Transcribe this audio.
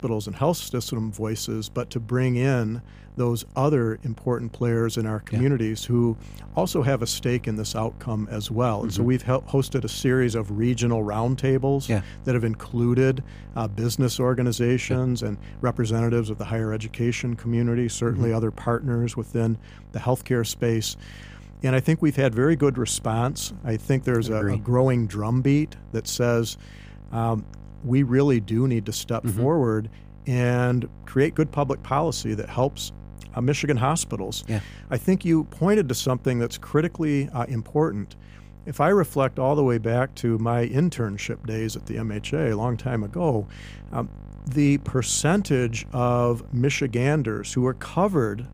and health system voices, but to bring in those other important players in our communities yeah. who also have a stake in this outcome as well. Mm-hmm. And so we've he- hosted a series of regional roundtables yeah. that have included uh, business organizations yeah. and representatives of the higher education community, certainly mm-hmm. other partners within the healthcare space. And I think we've had very good response. I think there's I a, a growing drumbeat that says, um, we really do need to step mm-hmm. forward and create good public policy that helps uh, Michigan hospitals. Yeah. I think you pointed to something that's critically uh, important. If I reflect all the way back to my internship days at the MHA a long time ago, um, the percentage of Michiganders who were covered